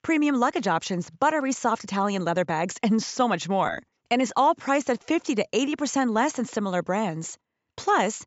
premium luggage options, buttery soft Italian leather bags, and so much more. And is all priced at 50 to 80% less than similar brands. Plus,